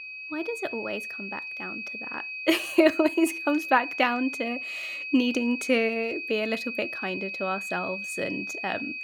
Why does it always come back down to that? It always comes back down to needing to be a little bit kinder to ourselves. And um,